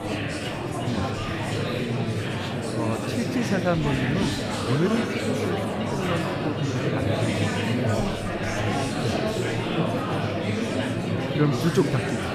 힘내십시오 7 어, 7 4 3번님은 오늘은 헤드셋을 한쪽만 끼고 들으면 안되겠네요 절대 그러셨어요 그럼 두쪽 다 끼고